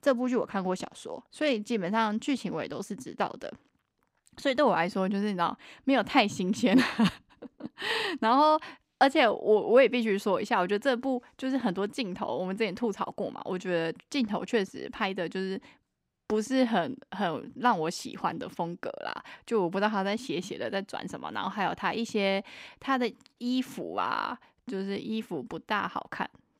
这部剧我看过小说，所以基本上剧情我也都是知道的，所以对我来说就是你知道没有太新鲜，然后。而且我我也必须说一下，我觉得这部就是很多镜头，我们之前吐槽过嘛。我觉得镜头确实拍的就是不是很很让我喜欢的风格啦。就我不知道他在写写的在转什么，然后还有他一些他的衣服啊，就是衣服不大好看